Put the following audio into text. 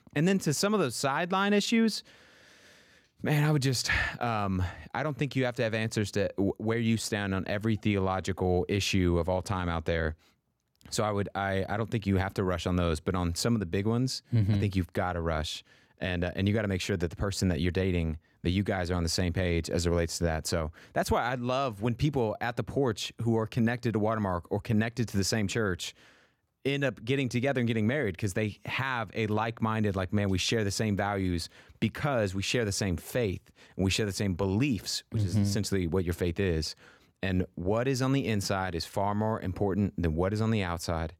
and then to some of those sideline issues man i would just um, i don't think you have to have answers to where you stand on every theological issue of all time out there so i would i, I don't think you have to rush on those but on some of the big ones mm-hmm. i think you've got to rush and uh, and you got to make sure that the person that you're dating that you guys are on the same page as it relates to that so that's why i love when people at the porch who are connected to watermark or connected to the same church end up getting together and getting married because they have a like-minded like man we share the same values because we share the same faith and we share the same beliefs which mm-hmm. is essentially what your faith is and what is on the inside is far more important than what is on the outside